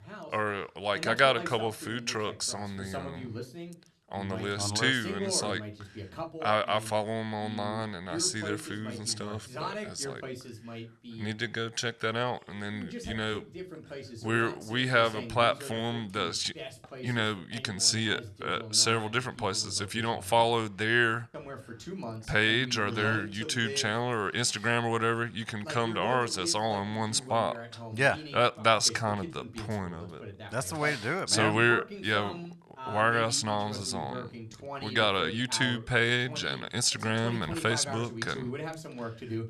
or like I got a couple of food trucks on the. Um, on the list on too, list. and it's like I, I follow them online and I see their foods and stuff. But it's like I need to go check that out. And then you know, we are we have a platform that's you know you can see it at several different places. If you don't follow their page or mm-hmm. their YouTube channel or Instagram or whatever, you can come to ours. That's all in one spot. Yeah, that, that's kind of the point of it. That's the way to do it. man. So we're yeah. Wirehouse Noms is on. We got a YouTube page and an Instagram and a Facebook, and